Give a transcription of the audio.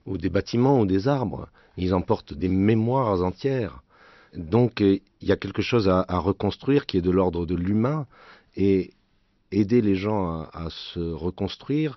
ou des bâtiments, ou des arbres, ils emportent des mémoires entières. Donc il y a quelque chose à, à reconstruire qui est de l'ordre de l'humain, et aider les gens à, à se reconstruire,